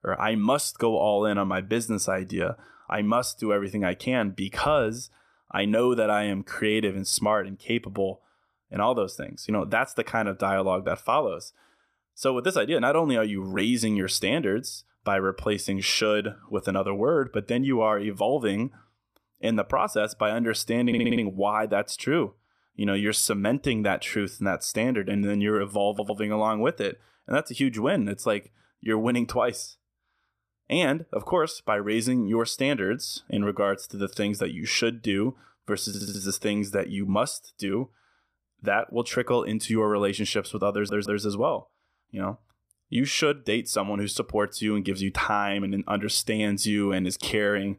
or i must go all in on my business idea i must do everything i can because i know that i am creative and smart and capable and all those things you know that's the kind of dialogue that follows so with this idea, not only are you raising your standards by replacing should with another word, but then you are evolving in the process by understanding why that's true. You know, you're cementing that truth and that standard and then you're evolving along with it. And that's a huge win. It's like you're winning twice. And of course, by raising your standards in regards to the things that you should do versus the things that you must do, that will trickle into your relationships with others as well, you know? You should date someone who supports you and gives you time and understands you and is caring